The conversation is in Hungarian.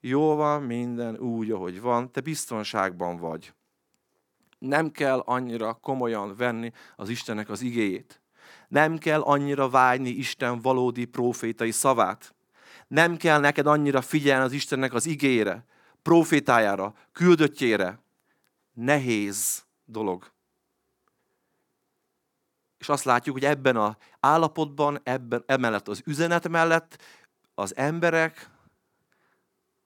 jó van minden úgy, ahogy van, te biztonságban vagy. Nem kell annyira komolyan venni az Istennek az igéjét. Nem kell annyira vágyni Isten valódi profétai szavát. Nem kell neked annyira figyelni az Istennek az igére, profétájára, küldöttjére. Nehéz dolog. És azt látjuk, hogy ebben az állapotban, ebben, emellett az üzenet mellett az emberek